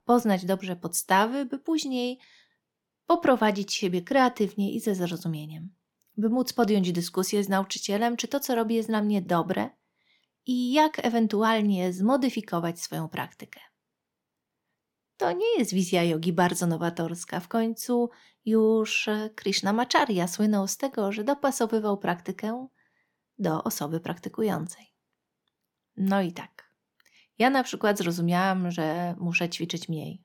poznać dobrze podstawy, by później poprowadzić siebie kreatywnie i ze zrozumieniem. By móc podjąć dyskusję z nauczycielem, czy to co robię jest dla mnie dobre i jak ewentualnie zmodyfikować swoją praktykę. To nie jest wizja jogi bardzo nowatorska. W końcu już Krishnamacharya słynął z tego, że dopasowywał praktykę do osoby praktykującej. No i tak. Ja na przykład zrozumiałam, że muszę ćwiczyć mniej.